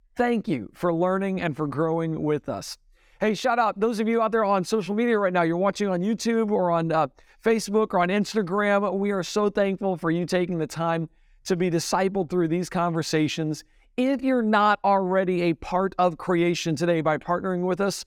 thank you for learning and for growing with us. Hey, shout out those of you out there on social media right now. You're watching on YouTube or on uh, Facebook or on Instagram. We are so thankful for you taking the time to be discipled through these conversations. If you're not already a part of creation today by partnering with us,